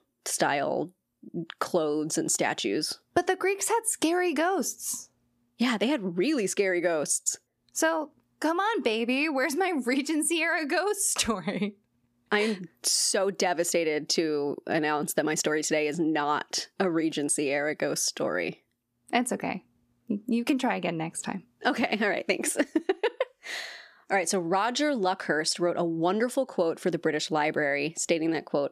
style clothes and statues. But the Greeks had scary ghosts. Yeah, they had really scary ghosts. So come on, baby, where's my Regency era ghost story? I'm so devastated to announce that my story today is not a Regency era ghost story. That's okay. You can try again next time. Okay, all right, thanks. all right, so Roger Luckhurst wrote a wonderful quote for the British Library, stating that,